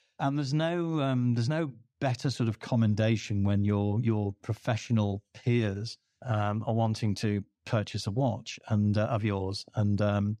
and there's no um, there's no better sort of commendation when your your professional peers um, are wanting to purchase a watch and uh, of yours. And um,